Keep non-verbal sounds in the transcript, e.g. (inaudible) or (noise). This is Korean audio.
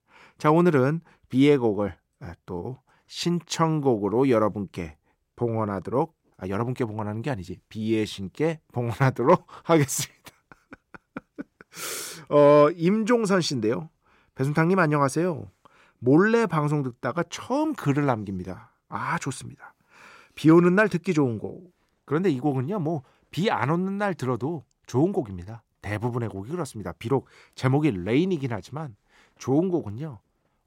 자 오늘은 비의곡을또 신청곡으로 여러분께 봉헌하도록 아, 여러분께 봉헌하는 게 아니지 B의 신께 봉헌하도록 하겠습니다 (laughs) 어, 임종선 씨인데요. 배순탕님 안녕하세요. 몰래 방송 듣다가 처음 글을 남깁니다. 아 좋습니다. 비오는 날 듣기 좋은 곡. 그런데 이 곡은요, 뭐비안 오는 날 들어도 좋은 곡입니다. 대부분의 곡이 그렇습니다. 비록 제목이 레인이긴 하지만 좋은 곡은요